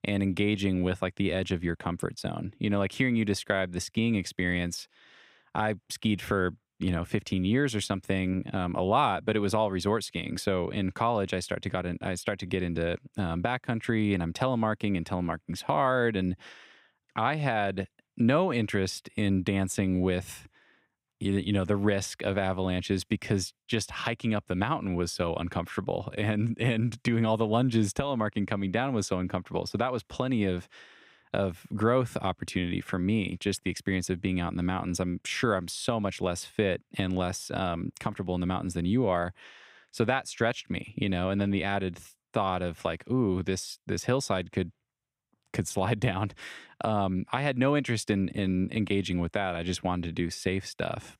and engaging with like the edge of your comfort zone. You know, like hearing you describe the skiing experience, I skied for. You know, 15 years or something, um, a lot, but it was all resort skiing. So in college, I start to got in. I start to get into um, backcountry, and I'm telemarking, and telemarking's hard. And I had no interest in dancing with, you know, the risk of avalanches because just hiking up the mountain was so uncomfortable, and and doing all the lunges telemarking coming down was so uncomfortable. So that was plenty of of growth opportunity for me just the experience of being out in the mountains i'm sure i'm so much less fit and less um, comfortable in the mountains than you are so that stretched me you know and then the added thought of like ooh this this hillside could could slide down um, i had no interest in in engaging with that i just wanted to do safe stuff